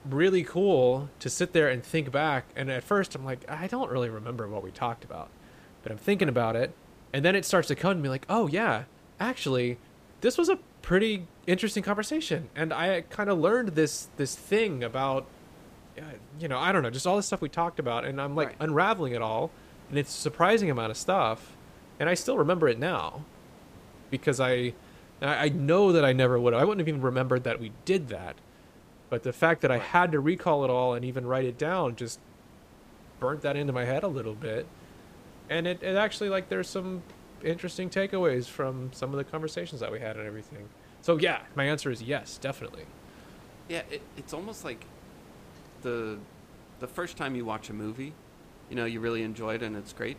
really cool to sit there and think back and at first i'm like i don't really remember what we talked about but i'm thinking about it and then it starts to come to me like oh yeah actually this was a pretty interesting conversation and i kind of learned this this thing about you know i don't know just all the stuff we talked about and i'm like right. unraveling it all and it's a surprising amount of stuff and i still remember it now because i i know that i never would have. i wouldn't have even remembered that we did that but the fact that right. i had to recall it all and even write it down just burnt that into my head a little bit and it it actually like there's some interesting takeaways from some of the conversations that we had and everything so yeah my answer is yes definitely yeah it, it's almost like the, the first time you watch a movie, you know, you really enjoy it and it's great.